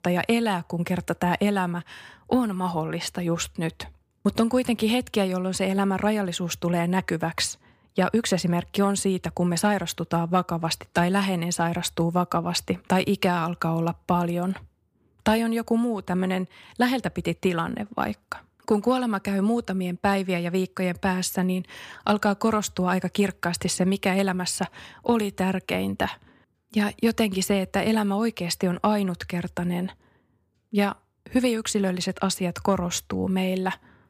ja elää, kun kerta tämä elämä on mahdollista just nyt. Mutta on kuitenkin hetkiä, jolloin se elämän rajallisuus tulee näkyväksi. Ja yksi esimerkki on siitä, kun me sairastutaan vakavasti tai läheinen sairastuu vakavasti tai ikä alkaa olla paljon. Tai on joku muu tämmöinen läheltä piti tilanne vaikka. Kun kuolema käy muutamien päivien ja viikkojen päässä, niin alkaa korostua aika kirkkaasti se, mikä elämässä oli tärkeintä. Ja jotenkin se, että elämä oikeasti on ainutkertainen ja hyvin yksilölliset asiat korostuu meillä –